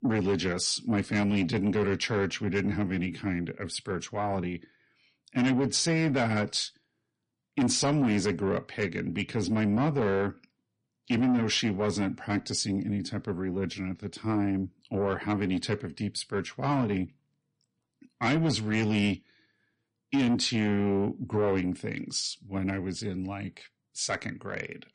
religious. My family didn't go to church, we didn't have any kind of spirituality. And I would say that. In some ways, I grew up pagan because my mother, even though she wasn't practicing any type of religion at the time or have any type of deep spirituality, I was really into growing things when I was in like second grade.